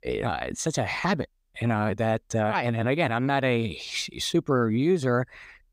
you uh, know it's such a habit you know that uh, right. and, and again i'm not a sh- super user